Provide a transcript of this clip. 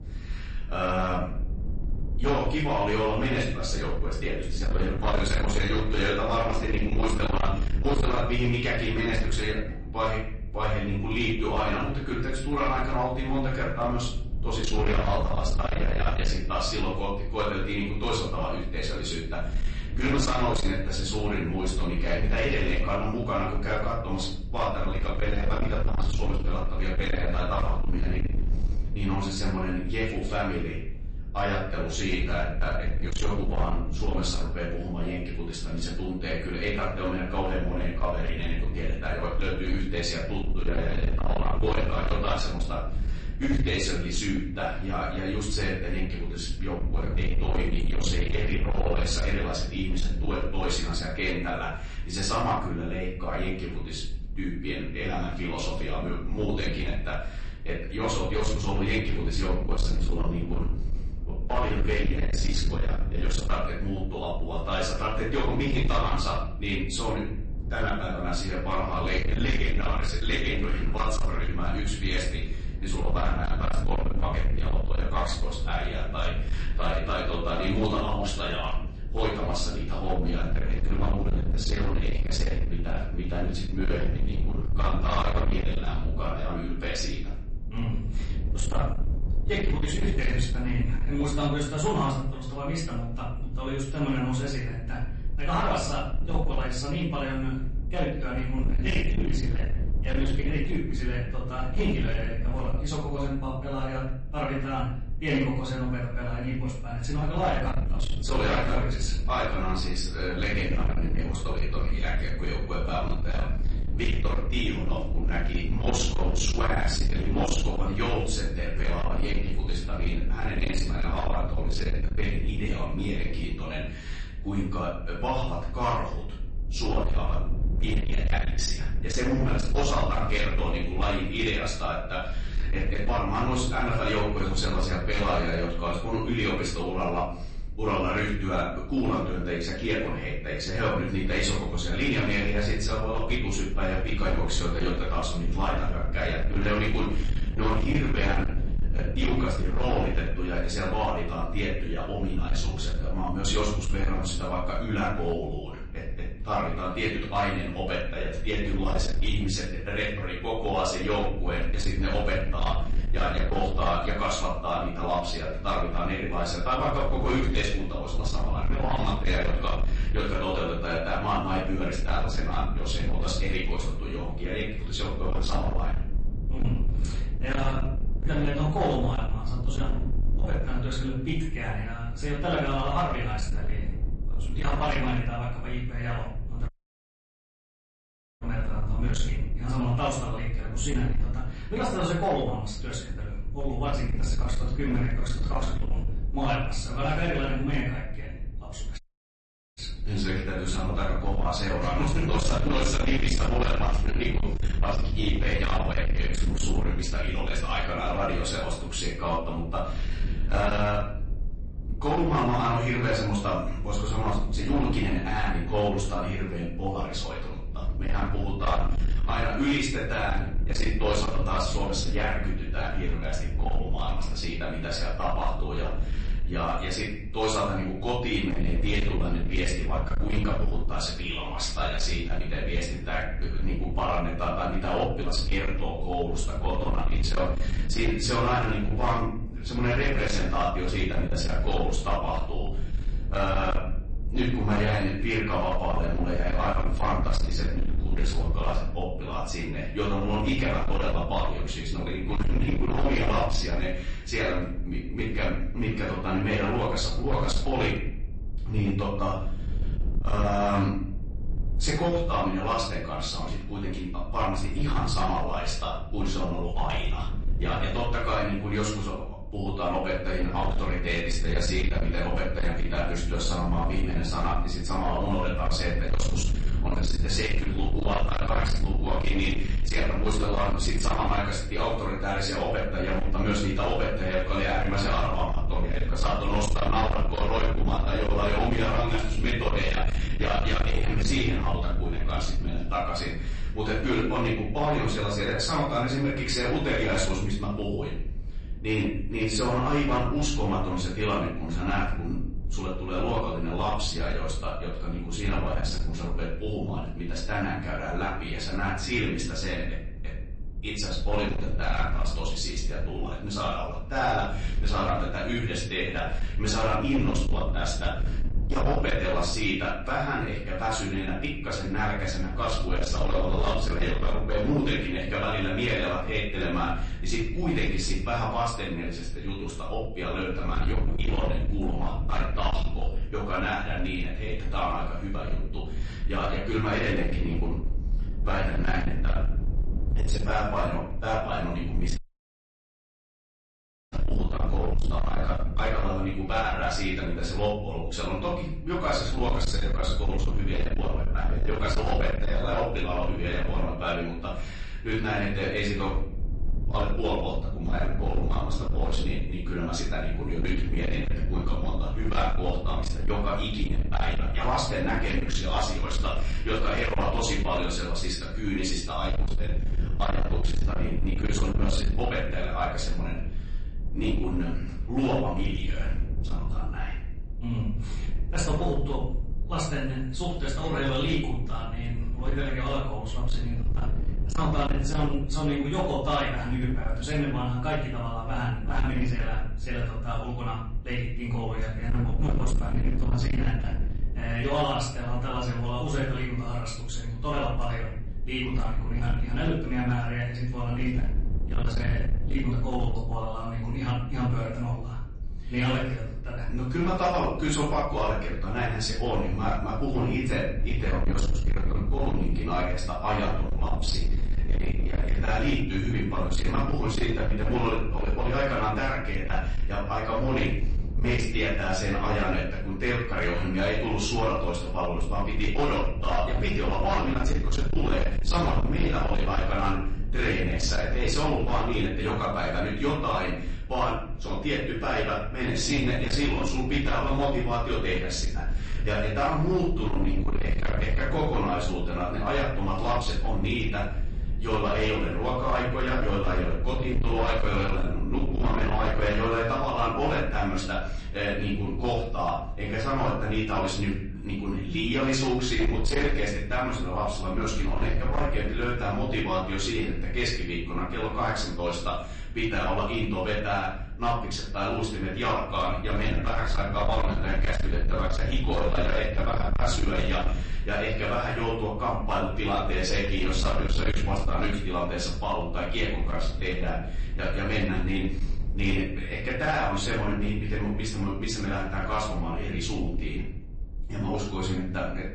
Öö, joo, kiva oli olla menestyvässä joukkueessa tietysti. Sieltä on jäänyt paljon semmoisia juttuja, joita varmasti niin kuin muistellaan, muistellaan, että mihin mikäkin menestyksen vaihe vaiheelle niin liittyy aina, mutta kyllä tietysti uran aikana oltiin monta kertaa myös tosi suuria altavastaajia. ja, ja sitten taas silloin koeteltiin niin kuin toisella tavalla yhteisöllisyyttä. Kyllä mä sanoisin, että se suurin muisto, mikä mitä edelleen kannan mukana, kun käy katsomassa Vahtaraliiga-pelejä tai mitä tahansa Suomessa pelattavia pelejä tai tapahtumia, niin, niin on se semmoinen Jefu Family- ajattelu siitä, että, että, jos joku vaan Suomessa rupeaa puhumaan jenkkivutista, niin se tuntee että kyllä. Ei tarvitse mennä kauhean moneen kaveriin ennen kuin tiedetään, jo löytyy yhteisiä tuttuja ja, ja tavallaan koetaan jotain semmoista yhteisöllisyyttä. Ja, ja, just se, että jenkkivutisjoukkue ei toimi, jos ei eri rooleissa erilaiset ihmiset tue toisiaan siellä kentällä, niin se sama kyllä leikkaa jenkkivuutistyyppien elämän filosofiaa muutenkin, että, että, jos olet joskus ollut jenkkivutisjoukkueessa, niin sulla on niin kuin paljon veljiä ja siskoja, ja jos sä tarvitset apua tai sä tarvitset johon mihin tahansa, niin se on tänä päivänä siihen vanhaan le- legendojen WhatsApp-ryhmään yksi viesti, niin sulla on vähän ajan päästä kolme pakettiautoa ja 12 äijää tai, tai, tai, tai tota, niin muuta avustajaa hoitamassa niitä hommia, että et kyllä mä luulen, että se on ehkä se, mitä, mitä nyt sitten myöhemmin niin kun kantaa aika mielellään mukana ja on ylpeä siitä. Mm. Tuosta yhteisöstä, niin en muista, onko jostain sun haastattelusta vai mistä, mutta, mutta oli just tämmöinen osa esiin, että aika harvassa on niin paljon käyttöä niin kuin erityylisille ja myöskin erityyppisille tota, henkilöille, eli voi olla isokokoisempaa pelaajaa, tarvitaan pienikokoisia nopeita pelaa ja niin poispäin. Että siinä on aika laaja kattaus. Se oli aika, aikanaan siis legendaarinen Neuvostoliiton jääkiekkojoukkuepäivälantaja Viktor Tihonov, kun näki Moskou Swansin, eli Moskovan joutsenten pelaavan jenkkivutista, niin hänen ensimmäinen havainto oli se, että pelin idea on mielenkiintoinen, kuinka vahvat karhut suojaavat pieniä jäniksiä. Ja se mun mielestä osaltaan mm. kertoo niinku lajin ideasta, että et, et varmaan noissa NFL-joukkueissa on sellaisia pelaajia, jotka olisi voinut yliopistouralla uralla ryhtyä kuulantyöntäjiksi ja kiekonheittäjiksi. Ja he on nyt niitä isokokoisia linjamiehiä ja sitten siellä voi olla pituusyppäjä ja pikajuoksijoita, jotka taas on niitä laitahyökkäjiä. Kyllä ne on, niinku, ne on hirveän Tiukasti roolitettuja ja siellä vaaditaan tiettyjä ominaisuuksia. Mä olen myös joskus verrannut sitä vaikka yläkouluun, että et tarvitaan tietyt aineenopettajat, tietynlaiset ihmiset, rehtori kokoaa sen joukkueen ja sitten ne opettaa ja, ja kohtaa ja kasvattaa niitä lapsia, että tarvitaan erilaisia. Tai vaikka koko yhteiskunta voisi olla samalla. Meillä on ammatteja, jotka, jotka toteutetaan ja tämä maailma ei pyöräisi tällaisenaan, jos ei eivät erikoistuttu johonkin. Ja jenkkivuotisjoukko on vähän samanlainen. Mm. Ja mitä menee tuohon koulumaailmaan, sä oot tosiaan opettajana työskennellyt pitkään ja se ei ole tälläkään alalla harvinaista, eli vaikka nyt ihan pari mainitaan, vaikkapa J.P. Jalo, Antero Mertaranta on myöskin ihan samalla taustalla liikkeellä kuin sinä, niin tota, millaista se on se koulumaailmassa työskentely ollut, varsinkin tässä 2010-2020-luvun maailmassa, joka on aika erilainen kuin meidän kaikkien lapsuudessa? Ensinnäkin täytyy sanoa, että no. aika kovaa seuraa noissa, noissa nimissä molemmat, niin kuin varsinkin J.P. Jalo ehkä yksi mun suurimmista idoleista aikanaan radioselostuksien kautta, mutta... Öö, koulumaailmahan on hirveän semmoista, voisiko sanoa, se julkinen ääni koulusta on hirveän polarisoitunutta. Mehän puhutaan, aina ylistetään ja sitten toisaalta taas Suomessa järkytytään hirveästi koulumaailmasta siitä, mitä siellä tapahtuu ja, ja, ja sitten Toisaalta niin kuin kotiin menee tietynlainen viesti, vaikka kuinka puhuttaisiin vilmasta ja siitä, miten viestintää niin kuin parannetaan tai mitä oppilas kertoo koulusta kotona, niin se on, siinä, se on aina niin kuin vaan semmoinen representaatio siitä, mitä siellä koulussa tapahtuu. Öö, nyt kun mä jäin virkavapaalle ja mulle jäi aivan fantastiset nyt kuudesluokkalaiset oppilaat sinne, joita mulla on ikävä todella paljon. Siis ne oli niin kuin, niin kuin omia lapsia ne siellä, mitkä, mitkä tota, niin meidän luokassa luokas oli, niin tota, öö, se kohtaaminen lasten kanssa on sitten kuitenkin varmasti ihan samanlaista kuin se on ollut aina. Ja, ja, totta kai niin kun joskus puhutaan opettajien auktoriteetista ja siitä, miten opettajan pitää pystyä sanomaan viimeinen sana, niin sitten samalla unohdetaan se, että joskus on se sitten 70-lukua tai 80-lukuakin, niin sieltä muistellaan sitten samanaikaisesti auktoritäärisiä opettajia, mutta myös niitä opettajia, jotka oli äärimmäisen arvaamattomia, jotka saattoi nostaa naulakkoa roikkumaan tai joilla oli omia rangaistusmetodeja. Ja, ja eihän me siihen haluta kuitenkaan sitten mennä takaisin. Mutta kyllä on niin paljon sellaisia, sanotaan esimerkiksi se uteliaisuus, mistä mä puhuin. Niin, niin, se on aivan uskomaton se tilanne, kun sä näet, kun sulle tulee luokallinen lapsia, joista, jotka niin kuin siinä vaiheessa, kun sä rupeat puhumaan, että mitäs tänään käydään läpi, ja sä näet silmistä sen, että, että itse asiassa oli muuten tänään taas tosi siistiä tulla, että me saadaan olla täällä, me saadaan tätä yhdessä tehdä, me saadaan innostua tästä, ja opetella siitä vähän ehkä väsyneenä, pikkasen nälkäisenä kasvuessa olevalla lapselle, joka rupeaa muutenkin ehkä välillä mielialat heittelemään, niin sitten kuitenkin siitä vähän vastenmielisestä jutusta oppia löytämään joku iloinen kulma tai tahko, joka nähdä niin, että hei, tämä on aika hyvä juttu. Ja, ja kyllä mä edelleenkin niin kun väitän näin, että... Että se pääpaino, pääpaino niin kuin mistä puhutaan koulusta, on aika, aika lailla niin kuin väärää siitä, mitä se lopuksi. on. Toki jokaisessa luokassa ja jokaisessa koulussa on hyviä ja huonoja päiviä. Ja jokaisella opettajalla ja oppilaalla on hyviä ja huonoja päiviä, mutta nyt näin, että ei siitä ole alle puoli vuotta, kun mä jäänyt koulumaailmasta pois, niin, niin kyllä mä sitä niin kuin jo nyt mietin, että kuinka monta hyvää kohtaamista joka ikinen päivä ja lasten näkemyksiä asioista, jotka eroavat tosi paljon sellaisista kyynisistä aikuisten ajatuksista, niin, niin kyllä se oli myös opettajalle aika semmoinen niin kuin luova miljöö, sanotaan näin. Mm. Tästä on puhuttu lasten suhteesta urheiluun ja liikuntaan, niin mulla on itselläkin alakouluslapsi, niin tota, ja sanotaan, että se on, se on niin kuin joko tai vähän nykypäivänä. Jos ennen vanhan kaikki tavallaan vähän, vähän meni siellä, siellä tota, ulkona, leikittiin koulun jälkeen ja noin poispäin, niin nyt ollaan siinä, että jo ala on tällaisia, voi olla useita liikuntaharrastuksia, niin kuin todella paljon liikutaan niin kuin ihan, ihan älyttömiä määriä, ja sitten voi olla niitä, joilla se liikuntakoulu ulkopuolella on niin kuin ihan, ihan pyöreitä nollaa. Niin allekirjoitatko tätä? No kyllä, mä kyllä se on pakko allekirjoittaa, näinhän se on. Ja mä, mä puhun itse, itse on joskus kirjoittanut kolumninkin aiheesta ajaton lapsi. Eli, ja ja tämä liittyy hyvin paljon siihen. Mä puhun siitä, miten mulla oli, oli, oli aikanaan tärkeetä ja aika moni meistä tietää sen ajan, että kun telkkariohjelmia ei tullut suoratoistopalvelusta, vaan piti odottaa ja piti olla valmiina, että sitten se tulee, samoinhan meillä oli aikanaan treeneissä, että ei se ollut vaan niin, että joka päivä nyt jotain, vaan... Se on tietty päivä, mene sinne mm. ja silloin sul pitää olla motivaatio tehdä sitä. Ja, ja tämä on muuttunut niin kuin ehkä, ehkä kokonaisuutena, että ne ajattomat lapset on niitä joilla ei ole ruoka-aikoja, joilla ei ole kotiintuloaikoja, joilla ei ole nukkumamenoaikoja, joilla ei tavallaan ole tämmöistä eh, niin kohtaa. Enkä sano, että niitä olisi nyt ni- niin liiallisuuksiin, mutta selkeästi tämmöisillä lapsilla myöskin on ehkä vaikeampi löytää motivaatio siihen, että keskiviikkona kello 18 pitää olla into vetää nappikset tai luistimet jalkaan ja mennä vähäksi aikaa valmentajan käskytettäväksi ja hikoilla ja ehkä vähän väsyä ja, ja ehkä vähän joutua kamppailutilanteeseenkin, jossa, jossa yksi vastaa yksi tilanteessa pallon tai kiekon kanssa tehdään ja, ja mennään, niin, niin ehkä tämä on semmoinen, miten, mistä me, missä me lähdetään kasvamaan eri suuntiin. Ja mä uskoisin, että et,